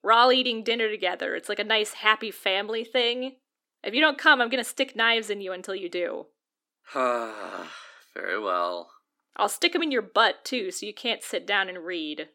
we're all eating dinner together it's like a nice happy family thing if you don't come i'm gonna stick knives in you until you do ah very well i'll stick them in your butt too so you can't sit down and read